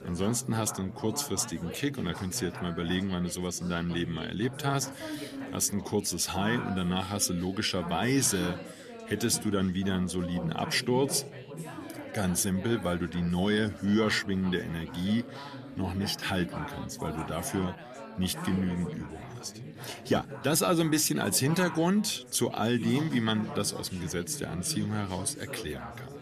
Ansonsten hast du einen kurzfristigen Kick und da könntest du jetzt mal überlegen, wann du sowas in deinem Leben mal erlebt hast. Hast ein kurzes High und danach hast du logischerweise hättest du dann wieder einen soliden Absturz. Ganz simpel, weil du die neue, höher schwingende Energie noch nicht halten kannst, weil du dafür nicht genügend Übung hast. Ja, das also ein bisschen als Hintergrund zu all dem, wie man das aus dem Gesetz der Anziehung heraus erklären kann.